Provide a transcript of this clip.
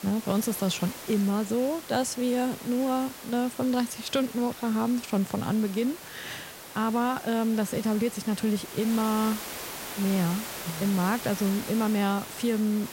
Bei uns ist das schon immer so, dass wir nur eine 35-Stunden-Woche haben, schon von Anbeginn. Aber ähm, das etabliert sich natürlich immer mehr mhm. im Markt. Also immer mehr